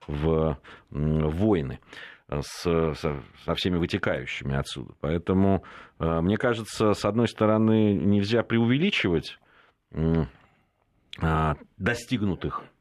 в войны со всеми вытекающими отсюда. Поэтому мне кажется, с одной стороны, нельзя преувеличивать достигнутых.